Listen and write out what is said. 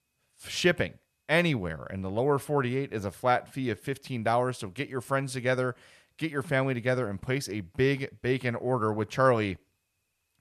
Shipping anywhere in the lower 48 is a flat fee of $15. So get your friends together, get your family together and place a big bacon order with Charlie.